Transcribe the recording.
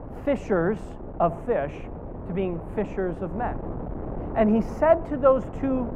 fishers of fish to being fishers of men. And he said to those two